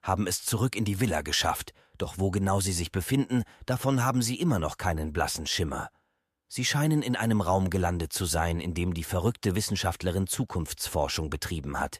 haben es zurück in die Villa geschafft, doch wo genau sie sich befinden, davon haben sie immer noch keinen blassen Schimmer. Sie scheinen in einem Raum gelandet zu sein, in dem die verrückte Wissenschaftlerin Zukunftsforschung betrieben hat.